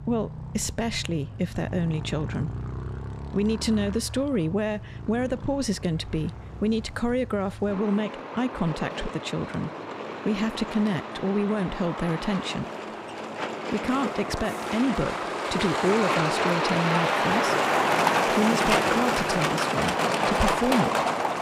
well especially if they're only children we need to know the story where where are the pauses going to be we need to choreograph where we'll make eye contact with the children we have to connect or we won't hold their attention we can't expect any book to do all of our storytelling work for us we must work hard to tell the story to perform it